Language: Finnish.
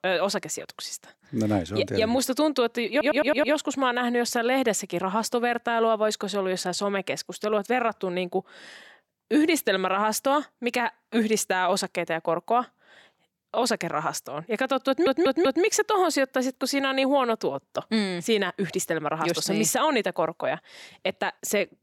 osakesijoituksista. No näin se on ja, ja musta tuntuu, että joskus mä oon nähnyt jossain lehdessäkin rahastovertailua, voisiko se ollut jossain somekeskustelua, että verrattu niin yhdistelmärahastoa, mikä yhdistää osakkeita ja korkoa osakerahastoon ja katsottu, että miksi sä tuohon sijoittaisit, kun siinä on niin huono tuotto mm. siinä yhdistelmärahastossa, niin. missä on niitä korkoja. Että se